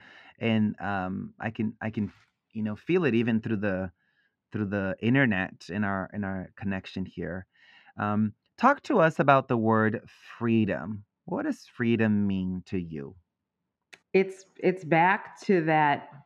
and um, I can I can you know feel it even through the through the internet in our in our connection here. Um, talk to us about the word freedom. What does freedom mean to you? It's it's back to that.